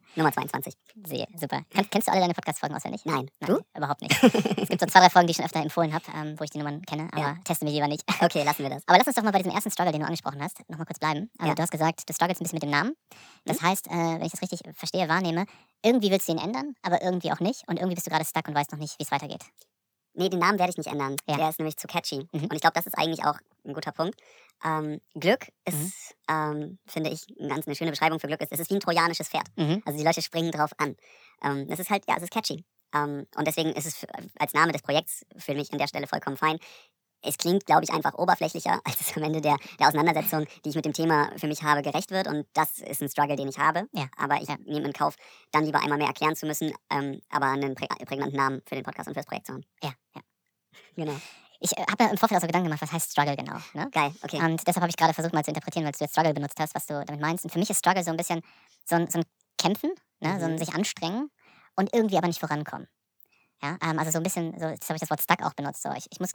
Nummer 22. Sie super. Kannst, kennst du alle deine Podcast-Folgen auswendig? Nein. Nein. Du? Überhaupt nicht. Es gibt so zwei, drei Folgen, die ich schon öfter empfohlen habe, ähm, wo ich die Nummern kenne, aber ja. teste mich lieber nicht. Okay, lassen wir das. Aber lass uns doch mal bei diesem ersten Struggle, den du angesprochen hast, nochmal kurz bleiben. Also, ja. Du hast gesagt, du strugglest ein bisschen mit dem Namen. Das mhm. heißt, äh, wenn ich das richtig verstehe, wahrnehme, irgendwie willst du ihn ändern, aber irgendwie auch nicht. Und irgendwie bist du gerade stuck und weißt noch nicht, wie es weitergeht. Nee, den Namen werde ich nicht ändern. Ja. Der ist nämlich zu catchy. Mhm. Und ich glaube, das ist eigentlich auch ein guter Punkt. Ähm, Glück ist, mhm. ähm, finde ich, ein ganz eine schöne Beschreibung für Glück ist. Es ist wie ein trojanisches Pferd. Mhm. Also die Leute springen drauf an. Ähm, das ist halt, ja, es ist catchy. Ähm, und deswegen ist es für, als Name des Projekts für mich an der Stelle vollkommen fein. Es klingt, glaube ich, einfach oberflächlicher, als es am Ende der, der Auseinandersetzung, die ich mit dem Thema für mich habe, gerecht wird. Und das ist ein Struggle, den ich habe. Ja. Aber ich ja. nehme in Kauf, dann lieber einmal mehr erklären zu müssen, ähm, aber einen prä- prägnanten Namen für den Podcast und für das Projekt zu haben. Ja. Ja. Genau. Ich habe mir im Vorfeld auch so Gedanken gemacht, was heißt Struggle genau. Ne? Geil, okay. Und deshalb habe ich gerade versucht, mal zu interpretieren, weil du jetzt Struggle benutzt hast, was du damit meinst. Und für mich ist Struggle so ein bisschen so ein, so ein kämpfen, ne? mhm. so ein sich anstrengen und irgendwie aber nicht vorankommen. Ja, also so ein bisschen so. habe ich das Wort Stuck auch benutzt. So, ich, ich muss